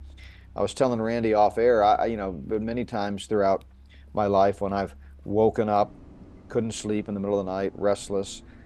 i was telling randy off air I, you know many times throughout my life when i've woken up couldn't sleep in the middle of the night restless